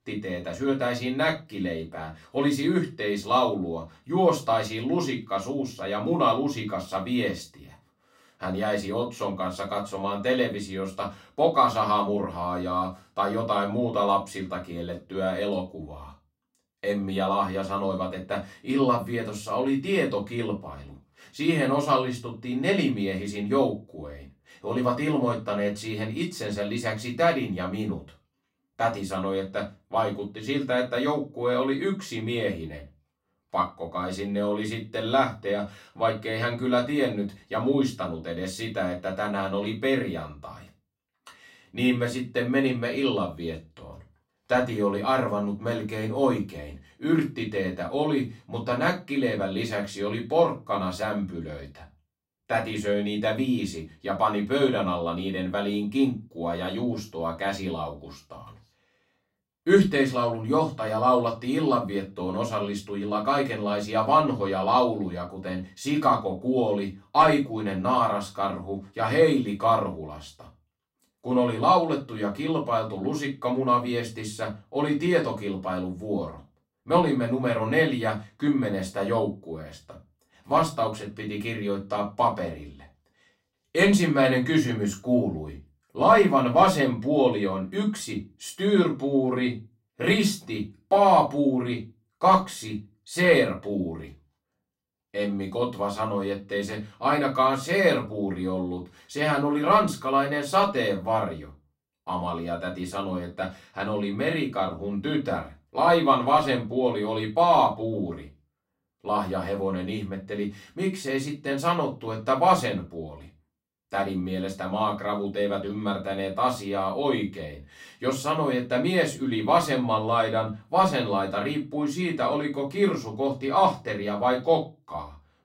syötäisiin näkkileipää, olisi yhteislaulua, juostaisiin lusikka suussa ja muna lusikassa viestiä. Hän jäisi Otson kanssa katsomaan televisiosta pokasahamurhaajaa tai jotain muuta lapsilta kiellettyä elokuvaa. Emmi ja Lahja sanoivat, että illanvietossa oli tietokilpailu. Siihen osallistuttiin nelimiehisin joukkuein. He olivat ilmoittaneet siihen itsensä lisäksi tädin ja minut. Täti sanoi, että vaikutti siltä, että joukkue oli yksi miehinen. Pakko kai sinne oli sitten lähteä, vaikkei hän kyllä tiennyt ja muistanut edes sitä, että tänään oli perjantai. Niin me sitten menimme illanviettoon. Täti oli arvannut melkein oikein. Yrttiteetä oli, mutta näkkileivän lisäksi oli porkkana sämpylöitä. Täti söi niitä viisi ja pani pöydän alla niiden väliin kinkkua ja juustoa käsilaukustaan. Yhteislaulun johtaja laulatti illanviettoon osallistujilla kaikenlaisia vanhoja lauluja, kuten Sikako kuoli, aikuinen naaraskarhu ja heili karhulasta. Kun oli laulettu ja kilpailtu lusikkamunaviestissä, oli tietokilpailun vuoro. Me olimme numero neljä kymmenestä joukkueesta. Vastaukset piti kirjoittaa paperille. Ensimmäinen kysymys kuului. Laivan vasen puoli on yksi, styrpuuri, risti, paapuuri, kaksi, seerpuuri. Emmi Kotva sanoi, ettei se ainakaan Seerpuuri ollut, sehän oli ranskalainen sateenvarjo. Amalia-täti sanoi, että hän oli merikarhun tytär. Laivan vasen puoli oli Paapuuri. Lahja Hevonen ihmetteli, miksei sitten sanottu, että vasen puoli. Tädin mielestä maakravut eivät ymmärtäneet asiaa oikein. Jos sanoi, että mies yli vasemman laidan, vasen riippui siitä, oliko Kirsu kohti ahteria vai kokkia. Kaan,